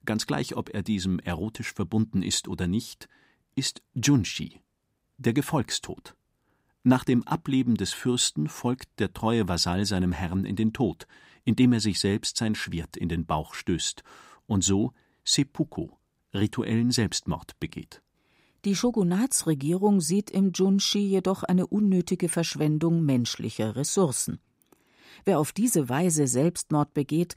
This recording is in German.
ganz gleich, ob er diesem erotisch verbunden ist oder nicht, ist Junshi, der Gefolgstod. Nach dem Ableben des Fürsten folgt der treue Vasall seinem Herrn in den Tod, indem er sich selbst sein Schwert in den Bauch stößt und so Seppuku, rituellen Selbstmord, begeht. Die Shogunatsregierung sieht im Junshi jedoch eine unnötige Verschwendung menschlicher Ressourcen. Wer auf diese Weise Selbstmord begeht,